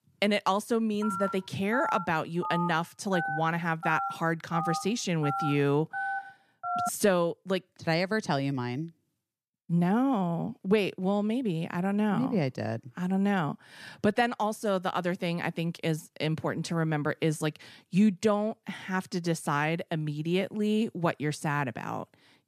and it also means that they care about you enough to like want to have that hard conversation with you so like did i ever tell you mine no, wait. Well, maybe I don't know. Maybe I did. I don't know. But then also, the other thing I think is important to remember is like, you don't have to decide immediately what you're sad about.